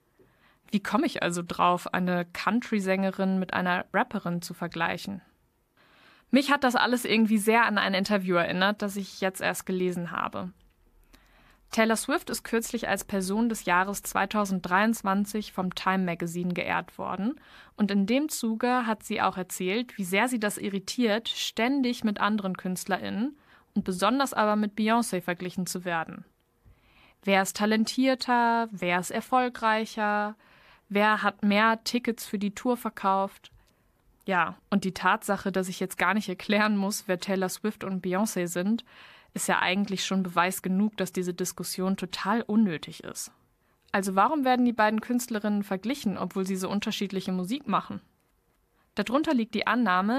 Wie komme ich also drauf, eine Country-Sängerin mit einer Rapperin zu vergleichen? Mich hat das alles irgendwie sehr an ein Interview erinnert, das ich jetzt erst gelesen habe. Taylor Swift ist kürzlich als Person des Jahres 2023 vom Time Magazine geehrt worden, und in dem Zuge hat sie auch erzählt, wie sehr sie das irritiert, ständig mit anderen Künstlerinnen und besonders aber mit Beyoncé verglichen zu werden. Wer ist talentierter, wer ist erfolgreicher, wer hat mehr Tickets für die Tour verkauft? Ja, und die Tatsache, dass ich jetzt gar nicht erklären muss, wer Taylor Swift und Beyoncé sind, ist ja eigentlich schon Beweis genug, dass diese Diskussion total unnötig ist. Also warum werden die beiden Künstlerinnen verglichen, obwohl sie so unterschiedliche Musik machen? Darunter liegt die Annahme,